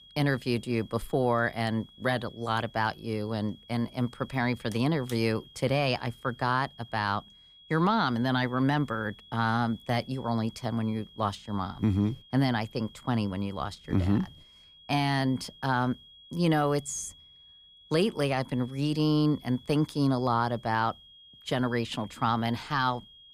interviewed you before and read a lot about you and, and, and preparing for the interview today i forgot about your mom and then i remembered um, that you were only 10 when you lost your mom mm-hmm. and then i think 20 when you lost your mm-hmm. dad and um, you know, it's lately I've been reading and thinking a lot about generational trauma and how